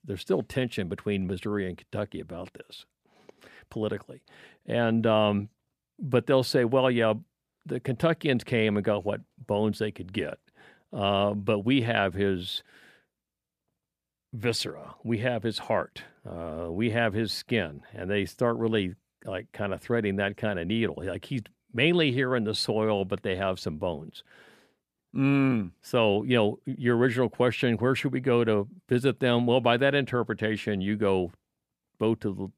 There's still tension between Missouri and Kentucky about this politically. and um, But they'll say, well, yeah, the Kentuckians came and got what bones they could get, uh, but we have his. Viscera. We have his heart. Uh, we have his skin. And they start really like kind of threading that kind of needle. Like he's mainly here in the soil, but they have some bones. Mm. So, you know, your original question, where should we go to visit them? Well, by that interpretation, you go both to the